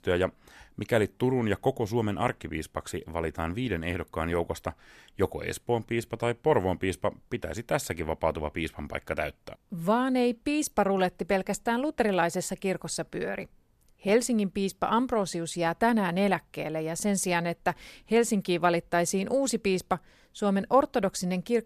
ja mikäli Turun ja koko Suomen arkkipiispaksi valitaan viiden ehdokkaan joukosta, joko Espoon piispa tai Porvoon piispa pitäisi tässäkin vapautuva piispan paikka täyttää. Vaan ei piispa ruletti pelkästään luterilaisessa kirkossa pyöri. Helsingin piispa Ambrosius jää tänään eläkkeelle ja sen sijaan, että Helsinkiin valittaisiin uusi piispa, Suomen ortodoksinen